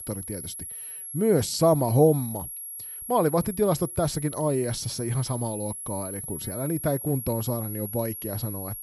tietysti. Myös sama homma. Maalivahtitilastot tässäkin AISS ihan samaa luokkaa, eli kun siellä niitä ei kuntoon saada, niin on vaikea sanoa,